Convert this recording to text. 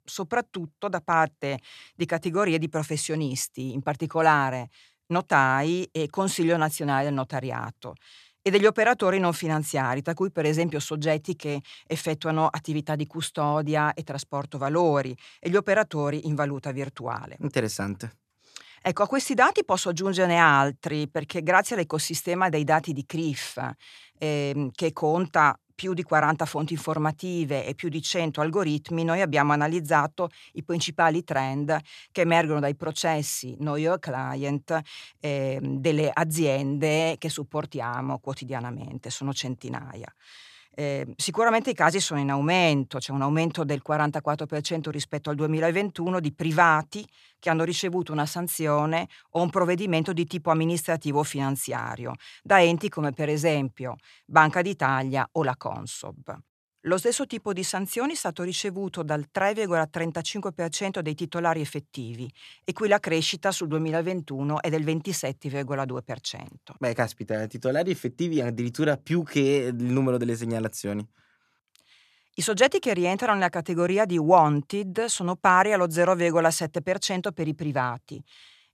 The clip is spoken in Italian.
soprattutto da parte di categorie di professionisti, in particolare notai e Consiglio nazionale del notariato e degli operatori non finanziari, tra cui per esempio soggetti che effettuano attività di custodia e trasporto valori, e gli operatori in valuta virtuale. Interessante. Ecco, a questi dati posso aggiungerne altri, perché grazie all'ecosistema dei dati di CRIF, ehm, che conta... Più di 40 fonti informative e più di 100 algoritmi. Noi abbiamo analizzato i principali trend che emergono dai processi noi o client eh, delle aziende che supportiamo quotidianamente. Sono centinaia. Eh, sicuramente i casi sono in aumento, c'è cioè un aumento del 44% rispetto al 2021 di privati che hanno ricevuto una sanzione o un provvedimento di tipo amministrativo o finanziario da enti come per esempio Banca d'Italia o la Consob. Lo stesso tipo di sanzioni è stato ricevuto dal 3,35% dei titolari effettivi e qui la crescita sul 2021 è del 27,2%. Beh, caspita, titolari effettivi è addirittura più che il numero delle segnalazioni. I soggetti che rientrano nella categoria di wanted sono pari allo 0,7% per i privati